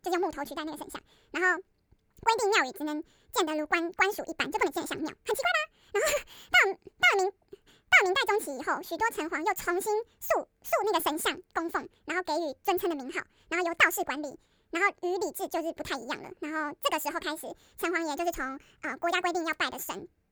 就是用木头取代那个神像，然后规定庙宇只能。建得如官官署一般，就不能建得像庙，很奇怪吧？然后到到了明，到了明代中期以后，许多城隍又重新塑塑那个神像供奉，然后给予尊称的名号，然后由道士管理，然后与礼制就是不太一样了。然后这个时候开始，城隍爷就是从呃国家规定要拜的神